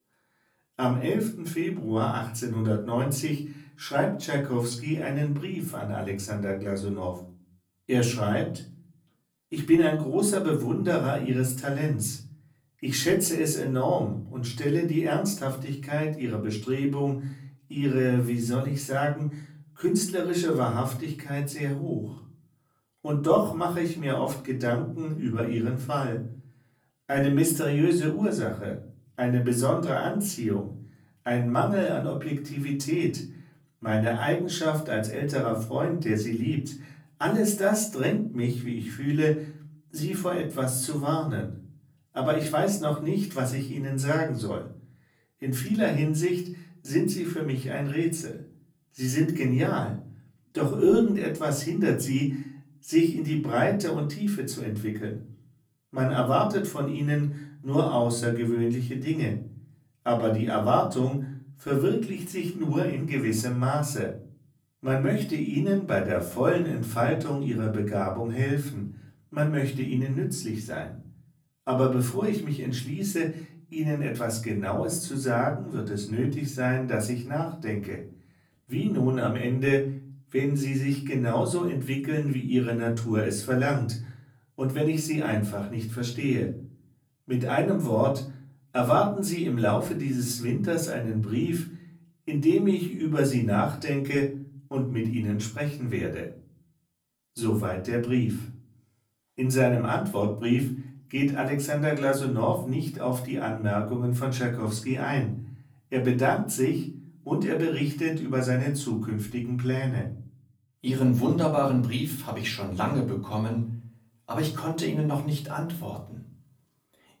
Am 11. Februar 1890 schreibt Tchaikovsky einen Brief an Alexander Glasunow, er schreibt Ich bin ein großer Bewunderer ihres Talents, ich schätze es enorm und stelle die Ernsthaftigkeit ihrer Bestrebung, ihre, wie soll ich sagen, künstlerische Wahrhaftigkeit sehr hoch. Und doch mache ich mir oft Gedanken über ihren Fall. Eine mysteriöse Ursache, eine besondere Anziehung, ein Mangel an Objektivität, meine Eigenschaft als älterer Freund, der sie liebt, alles das drängt mich, wie ich fühle, Sie vor etwas zu warnen. Aber ich weiß noch nicht, was ich Ihnen sagen soll. In vieler Hinsicht sind Sie für mich ein Rätsel. Sie sind genial, doch irgendetwas hindert Sie, sich in die Breite und Tiefe zu entwickeln. Man erwartet von Ihnen nur außergewöhnliche Dinge, aber die Erwartung verwirklicht sich nur in gewissem Maße. Man möchte Ihnen bei der vollen Entfaltung Ihrer Begabung helfen, man möchte Ihnen nützlich sein. Aber bevor ich mich entschließe, Ihnen etwas Genaues zu sagen, wird es nötig sein, dass ich nachdenke, wie nun am Ende, wenn Sie sich genauso entwickeln, wie Ihre Natur es verlangt, und wenn ich Sie einfach nicht verstehe. Mit einem Wort, erwarten Sie im Laufe dieses Winters einen Brief, in dem ich über Sie nachdenke, und mit Ihnen sprechen werde. Soweit der Brief. In seinem Antwortbrief geht Alexander Glasunow nicht auf die Anmerkungen von Tscherkowski ein, er bedankt sich und er berichtet über seine zukünftigen Pläne. Ihren wunderbaren Brief habe ich schon lange bekommen, aber ich konnte Ihnen noch nicht antworten.